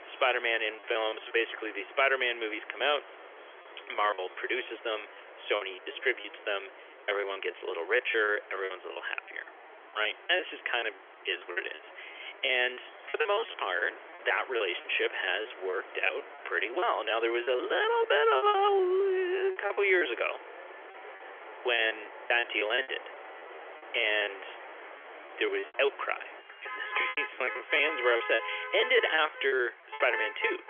Spider Man in films. So basically, the Spider Man movies come out marvel produces them sony distributes them everyone gets a little richer everyone's a little happier right and it's just kind of is what it is and for the most part that relationship has worked out pretty well now there was a little bit of a, a couple years ago when that deal ended and there was outcry in the streets like fans were upset ended after spider-man 2